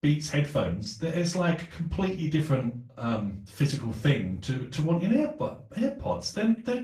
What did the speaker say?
beats headphones, it's like completely different um Physical thing to to want in Air, but AirPods, then they're